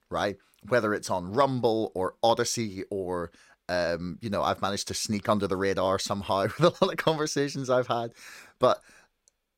right? Whether it's on Rumble or Odyssey or. Um, you know, I've managed to sneak under the radar somehow with a lot of conversations I've had, but